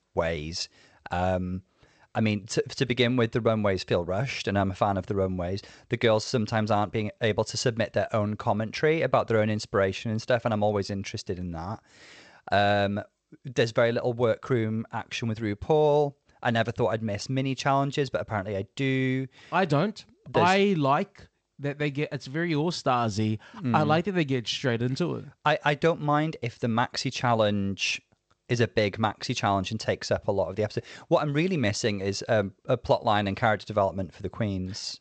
ways. Um, I mean, to, to begin with, the runways feel rushed, and I'm a fan of the runways. The girls sometimes aren't being able to submit their own commentary about their own inspiration and stuff, and I'm always interested in that. Um, there's very little workroom action with RuPaul i never thought i'd miss mini challenges but apparently i do i don't There's... i like that they get it's very all starzy. Mm. i like that they get straight into it I, I don't mind if the maxi challenge is a big maxi challenge and takes up a lot of the episode what i'm really missing is um, a plot line and character development for the queens